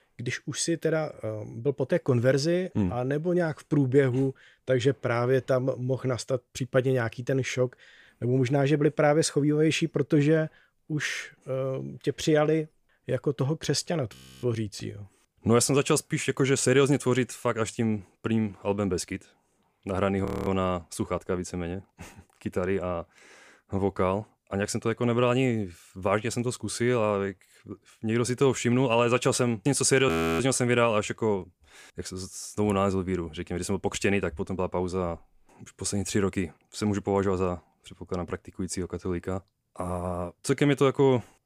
když už jsi teda uh, byl po té konverzi, hmm. a nebo nějak v průběhu, hmm. takže právě tam mohl nastat případně nějaký ten šok, nebo možná, že byli právě schovývojejší, protože už uh, tě přijali jako toho křesťana tvořícího. No já jsem začal spíš jakože seriózně tvořit fakt až tím prvním album Beskyt, nahraný ho na suchátka víceméně, kytary a vokál. A nějak jsem to jako nebral ani vážně, jsem to zkusil a někdo si toho všimnul, ale začal jsem, něco seriózního jsem vydal až jako, jak jsem znovu nalézl víru, řekněme, když jsem byl pokřtěný, tak potom byla pauza a už poslední tři roky se můžu považovat za předpokladám praktikujícího katolíka. A celkem mi to jako